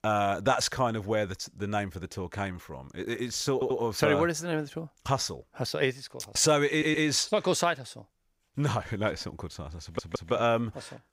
that's kind of where the, t- the name for the tour came from. It, it, it's sort of sorry. Uh, what is the name of the tour? Hustle. Hustle. It's called hustle. So it is. It's not called side hustle. No, no, it's not called side hustle. But um,